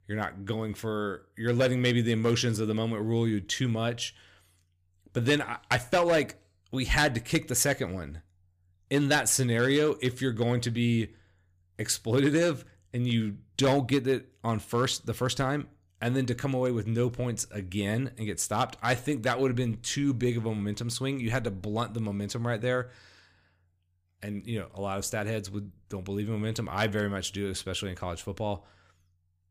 you're not going for you're letting maybe the emotions of the moment rule you too much but then i felt like we had to kick the second one in that scenario if you're going to be exploitative and you don't get it on first the first time and then to come away with no points again and get stopped i think that would have been too big of a momentum swing you had to blunt the momentum right there and you know a lot of stat heads would don't believe in momentum i very much do especially in college football